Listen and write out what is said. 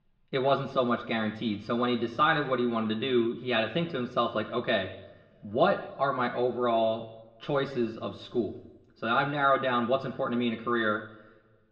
it wasn't so much guaranteed so when he decided what he wanted to do he had to think to himself like okay what are my overall choices of school so i've narrowed down what's important to me in a career